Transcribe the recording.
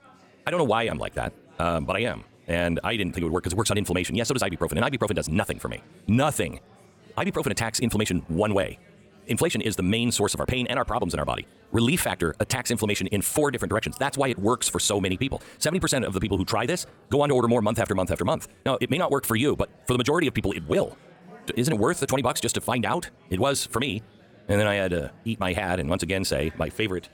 I don't know why I'm like that, um, but I am. And I didn't think it would work because it works on inflammation. Yeah, so does ibuprofen, and ibuprofen does nothing for me. Nothing. Ibuprofen attacks inflammation one way. Inflation is the main source of our pain and our problems in our body. Relief factor attacks inflammation in four different directions. That's why it works for so many people. 70% of the people who try this go on to order more month after month after month. Now, it may not work for you, but for the majority of people, it will. Isn't it worth the 20 bucks just to find out? It was for me. And then I had to eat my hat and once again say my favorite